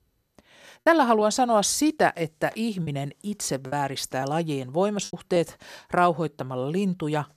Tällä haluan sanoa sitä, että ihminen itse vääristää lajien voimasuhteet rauhoittamalla lintuja